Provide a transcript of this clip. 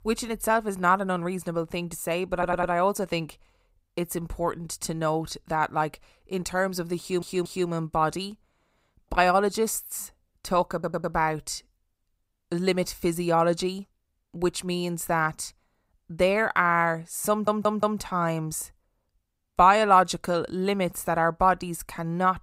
which in itself is not an unreasonable thing to say, but I also think it's important to note that, like, in terms of the human body, biologists talk about. Limit physiology, which means that there are sometimes biological limits that our bodies